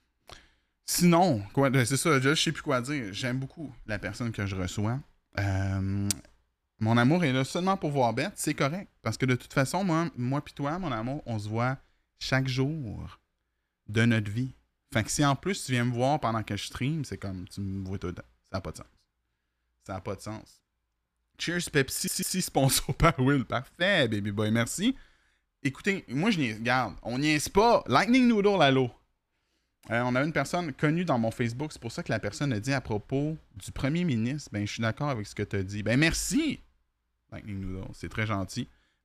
sinon, quoi, c'est ça, je ne sais plus quoi dire. J'aime beaucoup la personne que je reçois. Euh, mon amour est là seulement pour voir bête, c'est correct. Parce que de toute façon, moi, et moi toi, mon amour, on se voit chaque jour de notre vie. Fait que si en plus tu viens me voir pendant que je stream, c'est comme, tu me vois tout le temps. Ça n'a pas de sens. Ça n'a pas de sens. Cheers, Pepsi, sponsor Will Parfait, baby boy. Merci. Écoutez, moi, je n'y regarde. On n'y est pas. Lightning Noodle, allo Alors, On a une personne connue dans mon Facebook. C'est pour ça que la personne a dit à propos du premier ministre. Ben, je suis d'accord avec ce que tu as dit. Ben, merci, Lightning Noodle. C'est très gentil.